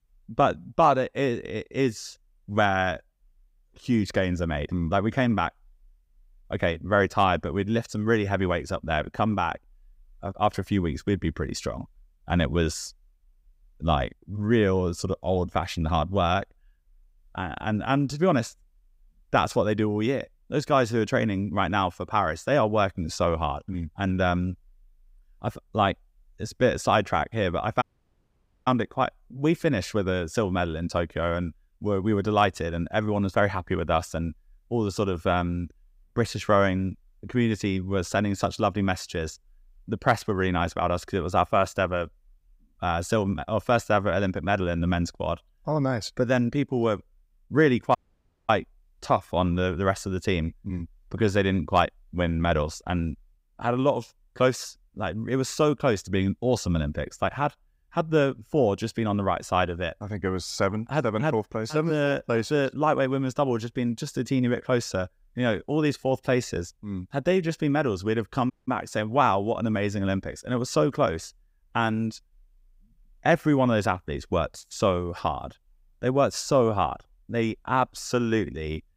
but but it, it is where huge gains I made and like we came back okay very tired but we'd lift some really heavy weights up there but come back after a few weeks we'd be pretty strong and it was like real sort of old-fashioned hard work and, and and to be honest that's what they do all year those guys who are training right now for paris they are working so hard mm. and um I th- like it's a bit of sidetrack here but I found it quite we finished with a silver medal in Tokyo and we're, we were delighted and everyone was very happy with us and all the sort of um british rowing community were sending such lovely messages the press were really nice about us because it was our first ever uh silver our first ever olympic medal in the men's squad oh nice but then people were really quite tough on the, the rest of the team mm. because they didn't quite win medals and had a lot of close like it was so close to being awesome olympics like had had the four just been on the right side of it? I think it was seven. Had, had they places? Seven. The lightweight women's double just been just a teeny bit closer. You know, all these fourth places. Mm. Had they just been medals, we'd have come back saying, wow, what an amazing Olympics. And it was so close. And every one of those athletes worked so hard. They worked so hard. They absolutely,